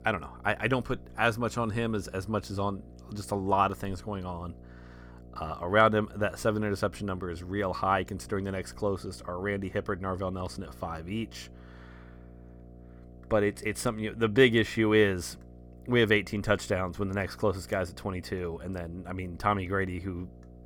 I don't know. I, I don't put as much on him as, as much as on just a lot of things going on uh, around him. That seven interception number is real high, considering the next closest are Randy Hippard and Narvel Nelson at five each. But it's it's something. You, the big issue is we have eighteen touchdowns when the next closest guys at twenty two, and then I mean Tommy Grady, who